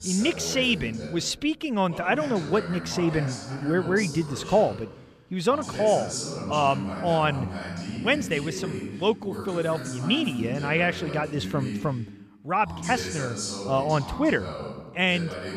nick saban was speaking on th- i don't know what nick saban where, where he did this call but he was on a call um, on wednesday with some local philadelphia media and i actually got this from from rob kessner uh, on twitter and